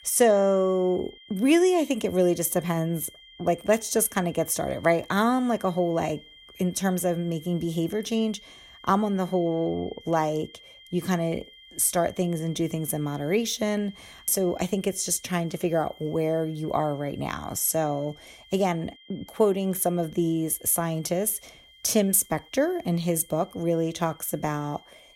So really I think it really just depends like let's just kind of get started, right? I'm like a whole like in terms of making behavior change, I'm on the whole like you kind of start things and do things in moderation. So I think it's just trying to figure out where you are right now. So again, quoting some of these scientists, Tim Spector in his book really talks about